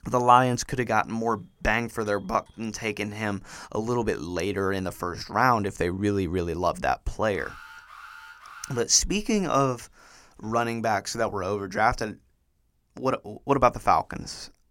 the Lions could have gotten more bang for their buck and taken him a little bit later in the first round if they really, really loved that player. But speaking of running backs that were overdrafted, what what about the Falcons?